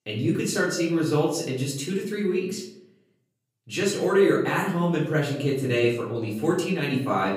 and you could start seeing results in just two to three weeks. Just order your at home impression kit today for only